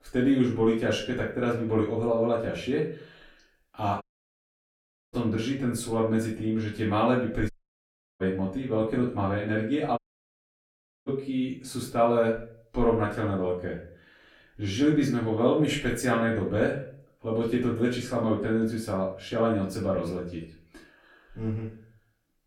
vtedy už boli ťažké, tak teraz by boli oveľa, oveľa ťažšie. A potom drží ten súlad medzi tým, že tie malé by prispievali tmavej hmoty, veľké do tmavej energie, ale príspevky sú stále porovnateľne veľké. Žili by sme vo veľmi špeciálnej dobe, lebo tieto dve čísla majú tendenciu sa šialene od seba rozletieť. Mm -hmm.